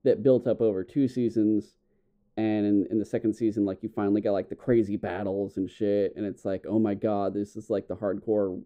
that built up over two seasons, and in, in the second season, like, you finally got, like, the crazy battles and shit, and it's like, oh, my God, this is, like, the hardcore